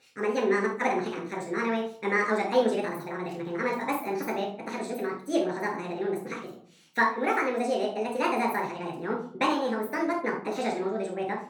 2020 عمليا ما أبدا ما حكي عن التحرش المعنوي ما أوجد أي موجبات على صاحب العمل داخل مكان العمل فبس نحصل بالتحرش الجنسي مع كتير ملاحظات على هذا الإنون بس ما حأحكي فيه فالمرافعه النموذجيه التي لا تزال صالحه لغايه اليوم بنيناها واستنبطنا الحجج الموجوده جواتها